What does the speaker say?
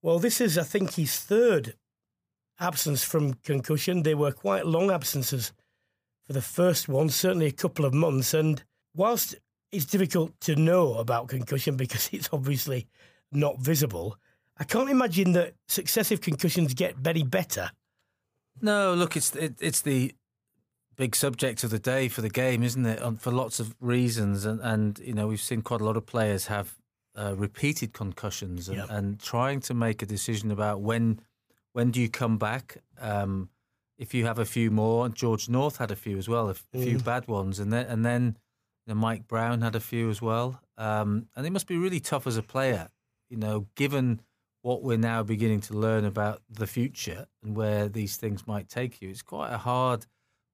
Well, this is I think his third absence from concussion. They were quite long absences for the first one, certainly a couple of months and whilst it's difficult to know about concussion because it's obviously not visible, I can't imagine that successive concussions get very better. No, look it's it, it's the big subject of the day for the game isn't it for lots of reasons and, and you know we've seen quite a lot of players have uh, repeated concussions and, yep. and trying to make a decision about when when do you come back um, if you have a few more George North had a few as well a f- mm. few bad ones and then, and then you know, Mike Brown had a few as well um, and it must be really tough as a player you know given what we're now beginning to learn about the future and where these things might take you it's quite a hard